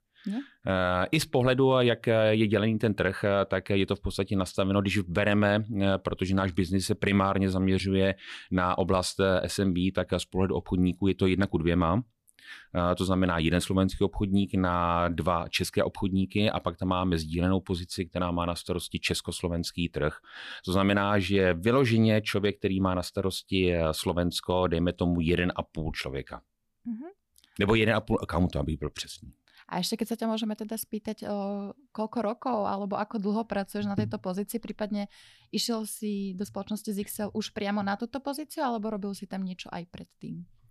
I z pohledu, jak je dělený ten trh, tak je to v podstatě nastaveno, když bereme, protože náš biznis se primárně zaměřuje na oblast SMB, tak z pohledu obchodníků je to jedna ku dvěma. Uh, to znamená jeden slovenský obchodník na dva české obchodníky a pak tam máme sdílenou pozici, která má na starosti československý trh. To znamená, že vyloženě člověk, který má na starosti Slovensko, dejme tomu jeden a půl člověka. Uh -huh. Nebo jeden a půl, kam to aby byl přesný. A ještě, když se tě můžeme teda zpíteť, o kolko rokov, alebo ako dlouho pracuješ na této uh -huh. pozici, případně išel si do společnosti Zixel už přímo na tuto pozici, alebo robil si tam něco aj předtím?